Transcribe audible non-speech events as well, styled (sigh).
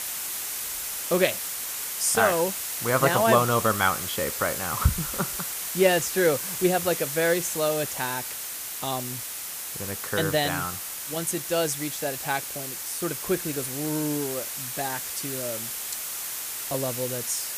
Okay. So right. we have like a blown I've... over mountain shape right now. (laughs) yeah, it's true. We have like a very slow attack. Um and Then a curve and then down. Once it does reach that attack point, it sort of quickly goes back to a, a level that's,